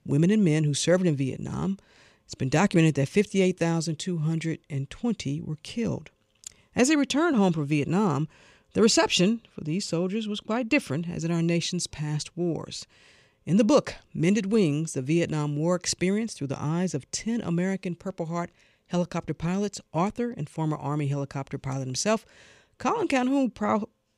women and men who served in Vietnam. It's been documented that 58,220 were killed. As they returned home from Vietnam, the reception for these soldiers was quite different as in our nation's past wars. In the book, Mended Wings The Vietnam War Experience Through the Eyes of 10 American Purple Heart Helicopter Pilots, author, and former Army helicopter pilot himself, Colin Calhoun, pro-